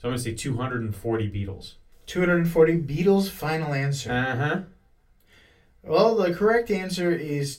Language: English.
I'm gonna say 240 beetles. 240 beetles. Final answer. Uh huh. Well, the correct answer is